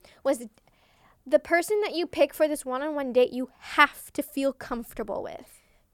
was the person that you pick for this one on one date, you have to feel comfortable with.